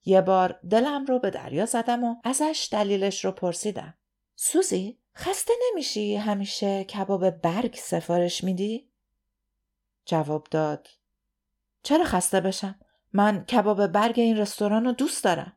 یه بار دلم رو به دریا زدم و ازش دلیلش رو پرسیدم سوزی خسته نمیشی همیشه کباب برگ سفارش میدی؟ جواب داد چرا خسته بشم؟ من کباب برگ این رستوران رو دوست دارم.